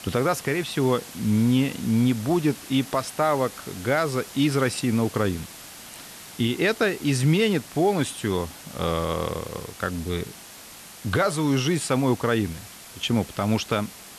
то тогда, скорее всего, не, не будет и поставок газа из России на Украину. И это изменит полностью, э, как бы, газовую жизнь самой Украины. Почему? Потому что,